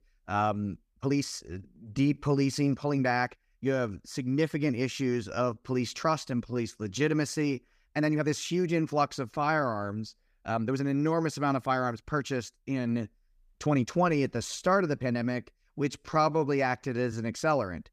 um, police depolicing, pulling back. You have significant issues of police trust and police legitimacy. And then you have this huge influx of firearms. Um, there was an enormous amount of firearms purchased in 2020 at the start of the pandemic, which probably acted as an accelerant.